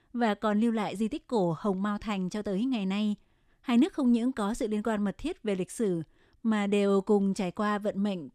và còn lưu lại di tích cổ Hồng Mao Thành cho tới ngày nay hai nước không những có sự liên quan mật thiết về lịch sử mà đều cùng trải qua vận mệnh